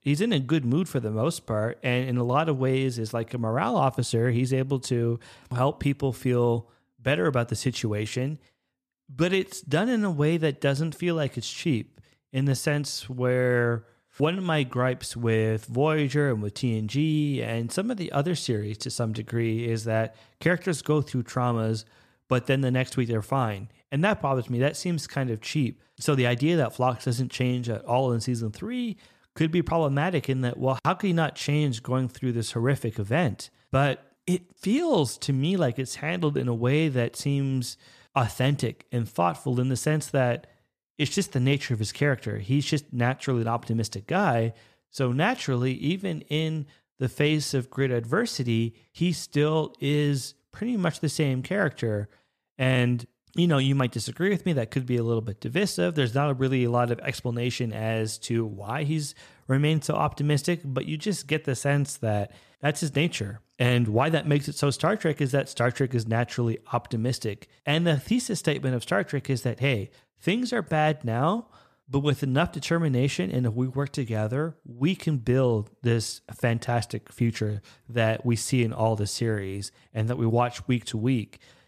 he's in a good mood for the most part and in a lot of ways is like a morale officer. He's able to help people feel better about the situation, but it's done in a way that doesn't feel like it's cheap in the sense where one of my gripes with Voyager and with TNG and some of the other series to some degree is that characters go through traumas, but then the next week they're fine. And that bothers me. That seems kind of cheap. So the idea that Phlox doesn't change at all in season three could be problematic in that, well, how could he not change going through this horrific event? But it feels to me like it's handled in a way that seems authentic and thoughtful in the sense that. It's just the nature of his character. He's just naturally an optimistic guy. So, naturally, even in the face of great adversity, he still is pretty much the same character. And, you know, you might disagree with me. That could be a little bit divisive. There's not really a lot of explanation as to why he's. Remain so optimistic, but you just get the sense that that's his nature. And why that makes it so Star Trek is that Star Trek is naturally optimistic. And the thesis statement of Star Trek is that, hey, things are bad now, but with enough determination and if we work together, we can build this fantastic future that we see in all the series and that we watch week to week.